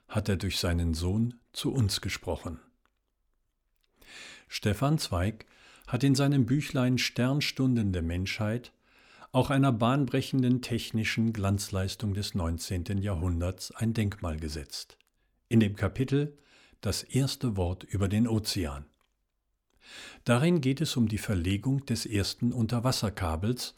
hat er durch seinen Sohn zu uns gesprochen. Stefan Zweig hat in seinem Büchlein Sternstunden der Menschheit auch einer bahnbrechenden technischen Glanzleistung des 19. Jahrhunderts ein Denkmal gesetzt in dem kapitel das erste wort über den ozean darin geht es um die verlegung des ersten unterwasserkabels